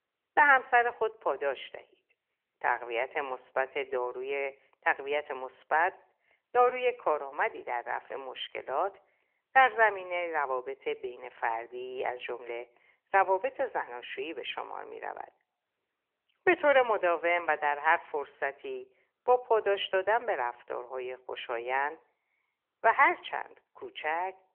به همسر خود پاداش دهید تقویت مثبت داروی تقویت مثبت داروی کارآمدی در رفع مشکلات در زمینه روابط بین فردی از جمله روابط زناشویی به شمار می رود. به طور مداوم و در هر فرصتی با پاداش دادن به رفتارهای خوشایند و هر چند